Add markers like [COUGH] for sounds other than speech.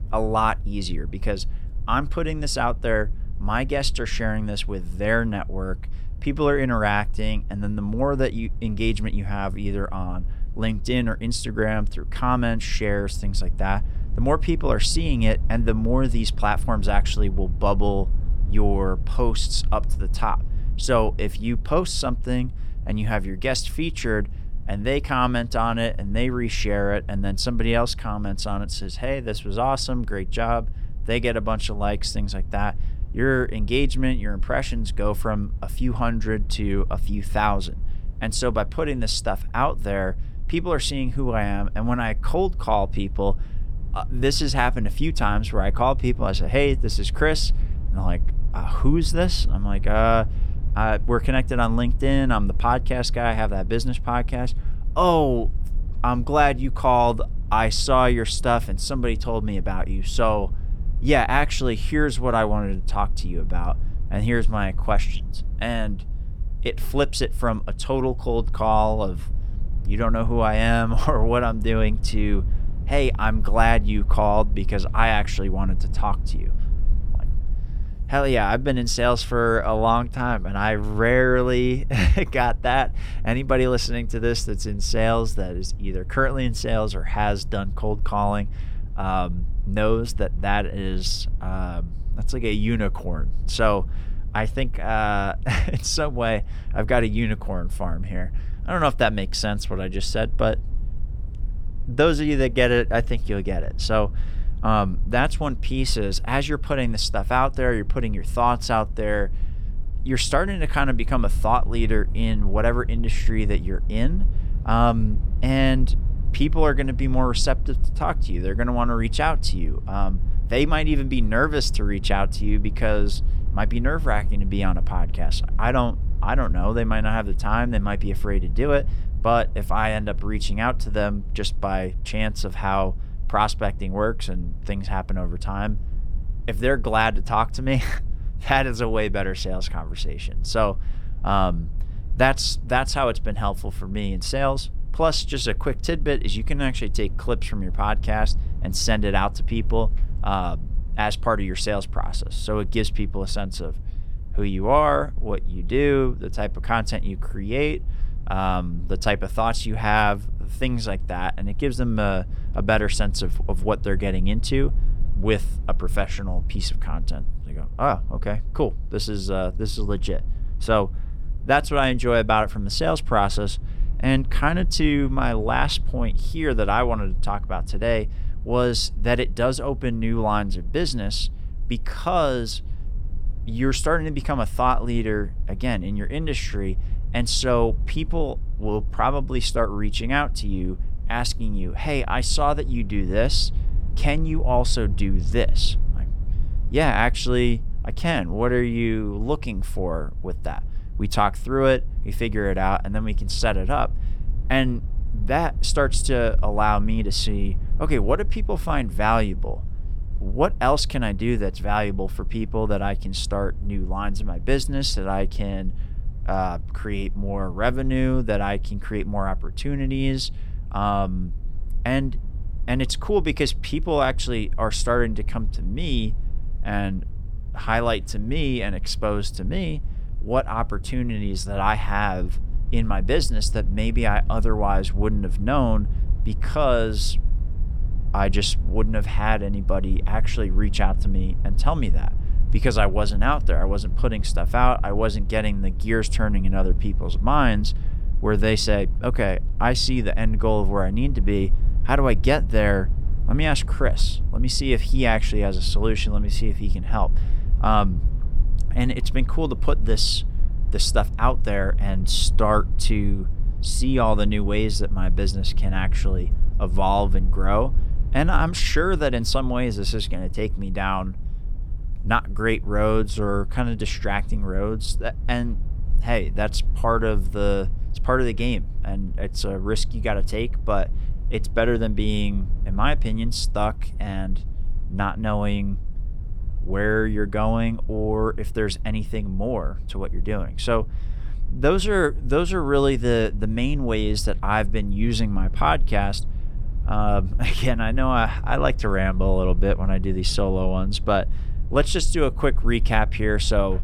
a lot easier because I'm putting this out there. My guests are sharing this with their network. people are interacting and then the more that you engagement you have either on LinkedIn or Instagram through comments, shares, things like that, the more people are seeing it and the more these platforms actually will bubble, your posts up to the top. So if you post something and you have your guest featured and they comment on it and they reshare it, and then somebody else comments on it says, Hey, this was awesome. Great job. They get a bunch of likes, things like that. Your engagement, your impressions go from a few hundred to a few thousand. And so by putting this stuff out there, people are seeing who I am. And when I cold call people, uh, this has happened a few times where I call people, I say, Hey, this is Chris. And I'm like, uh, who's this? I'm like, uh, uh, we're connected on LinkedIn. I'm the podcast guy. I have that business podcast. Oh, I'm glad you called. I saw your stuff, and somebody told me about you. So, yeah, actually, here's what I wanted to talk to you about, and here's my questions. And it flips it from a total cold call of you don't know who I am or what I'm doing to, hey, I'm glad you called because I actually wanted to talk to you. Hell yeah, I've been in sales for a long time and I rarely [LAUGHS] got that. Anybody listening to this that's in sales, that is either currently in sales or has done cold calling, um, knows that that is, um, that's like a unicorn. So I think uh, [LAUGHS] in some way I've got a unicorn farm here. I don't know if that makes sense, what I just said, but those of you that get it, I think you'll get it. So um, that's one piece is as you're putting this stuff out there, you're putting your thoughts out there, you're starting to kind of become a thought leader in whatever industry that you're in. Um, and people are going to be more receptive to talk to you. They're going to want to reach out to you. Um, they might even be nervous to reach out to you because it might be nerve-wracking to be on a podcast. I don't I don't know, they might not have the time. they might be afraid to do it, but if I end up reaching out to them just by chance of how, prospecting works and things happen over time if they're glad to talk to me [LAUGHS] that is a way better sales conversation so um, that's that's how it's been helpful for me in sales plus just a quick tidbit is you can actually take clips from your podcast and send it out to people uh, as part of your sales process so it gives people a sense of who you are, what you do, the type of content you create um the type of thoughts you have things like that and it gives them a, a better sense of, of what they're getting into with a professional piece of content they go oh okay cool this is uh this is legit so that's what i enjoy about it from the sales process and kind of to my last point here that i wanted to talk about today was that it does open new lines of business because you're starting to become a thought leader again in your industry and so people will probably start reaching out to you, asking you, Hey, I saw that you do this. Can you also do this? Like, yeah, actually, I can. What are you looking for with that? We talk through it, we figure it out, and then we can set it up. And that starts to allow me to see okay, what do people find valuable? What else can I do that's valuable for people that I can start new lines in my business that I can? uh create more revenue that i can create more opportunities um and and it's cool because people actually are starting to come to me and highlight to me and expose to me what opportunities that i have in my business that maybe i otherwise wouldn't have known because i just wouldn't have had anybody actually reach out to me and tell me that because I wasn't out there, I wasn't putting stuff out, I wasn't getting the gears turning in other people's minds, where they say, "Okay, I see the end goal of where I need to be. How do I get there?" Let me ask Chris. Let me see if he actually has a solution. Let me see if he can help. Um, and it's been cool to put this this stuff out there and start to see all the new ways that my business can actually evolve and grow. And I'm sure that in some ways, this is going to take me down not great roads or kind of distracting roads and hey that's part of the it's part of the game and it's a risk you gotta take but it's better than being in my opinion stuck and not knowing where you're going or if there's anything more to what you're doing so those are those are really the the main ways that i've been using my podcast um, again i know I, I like to ramble a little bit when i do these solo ones but Let's just do a quick recap here, so